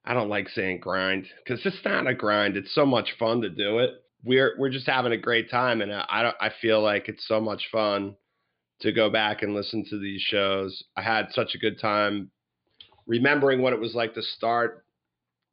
i don't like saying grind because it's not a grind it's so much fun to do it we're we're just having a great time and I don't I feel like it's so much fun to go back and listen to these shows. I had such a good time remembering what it was like to start